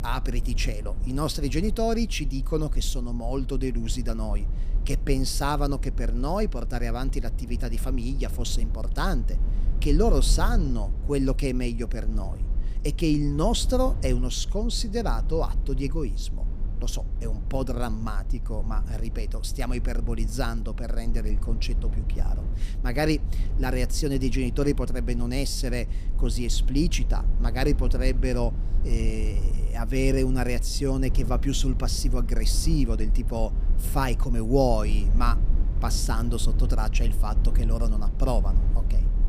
Apriti cielo, i nostri genitori ci dicono che sono molto delusi da noi, che pensavano che per noi portare avanti l'attività di famiglia fosse importante, che loro sanno quello che è meglio per noi e che il nostro è uno sconsiderato atto di egoismo. Lo so è un po' drammatico ma ripeto stiamo iperbolizzando per rendere il concetto più chiaro magari la reazione dei genitori potrebbe non essere così esplicita magari potrebbero eh, avere una reazione che va più sul passivo aggressivo del tipo fai come vuoi ma passando sotto traccia il fatto che loro non approvano ok